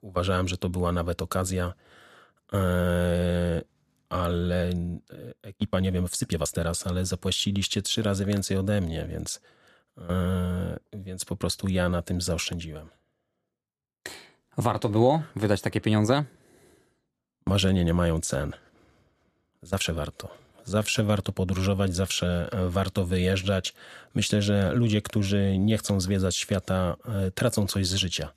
Uważałem, że to była nawet okazja. Ale ekipa, nie wiem, wsypie was teraz, ale zapłaciliście trzy razy więcej ode mnie, więc, yy, więc po prostu ja na tym zaoszczędziłem. Warto było wydać takie pieniądze? Marzenie nie mają cen. Zawsze warto. Zawsze warto podróżować, zawsze warto wyjeżdżać. Myślę, że ludzie, którzy nie chcą zwiedzać świata, yy, tracą coś z życia.